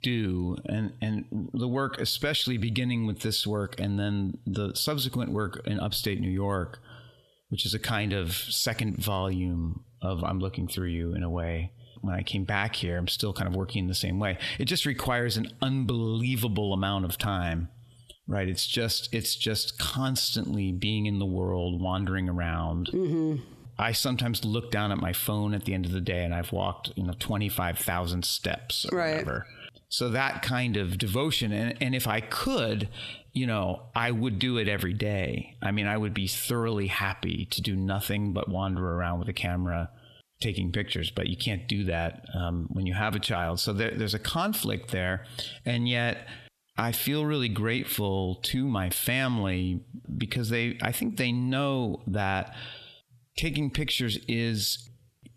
do and and the work especially beginning with this work and then the subsequent work in upstate new york which is a kind of second volume of i'm looking through you in a way. When I came back here, I'm still kind of working the same way. It just requires an unbelievable amount of time, right? It's just it's just constantly being in the world, wandering around. Mm-hmm. I sometimes look down at my phone at the end of the day, and I've walked you know twenty five thousand steps or right. whatever. So that kind of devotion, and and if I could, you know, I would do it every day. I mean, I would be thoroughly happy to do nothing but wander around with a camera. Taking pictures, but you can't do that um, when you have a child. So there, there's a conflict there. And yet I feel really grateful to my family because they, I think they know that taking pictures is